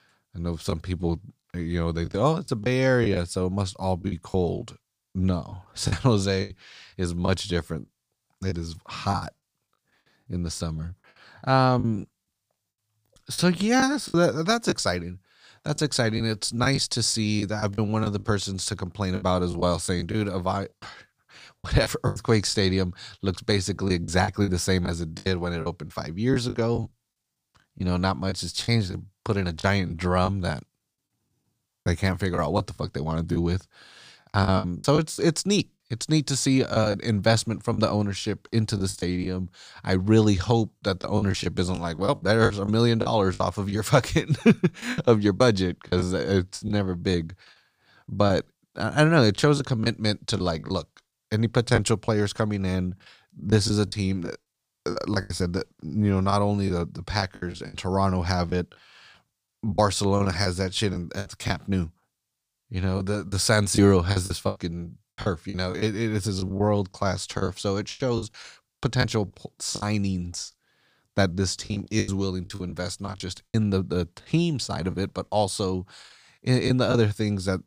I know some people, you know, they think, "Oh, it's a Bay Area, so it must all be cold." No, San Jose is much different. It is hot in the summer. Um, so yeah, so that that's exciting. That's exciting. It's nice to see that. I've been one of the persons to complain about as well, saying, "Dude, if I." Vi- Whatever earthquake stadium looks basically exactly the same as it did when it opened five years ago, you know, not much has changed. They put in a giant drum that they can't figure out what the fuck they want to do with. Um, So it's it's neat. It's neat to see an investment from the ownership into the stadium. I really hope that the ownership isn't like, well, there's a million dollars off of your fucking of your budget because it's never big. But I don't know. It shows a commitment to like look any potential players coming in this is a team that like i said that you know not only the the packers and toronto have it barcelona has that shit and that's cap new you know the the san zero has this fucking turf you know it, it, it is a world-class turf so it shows potential signings that this team is willing to invest not just in the the team side of it but also in, in the other things that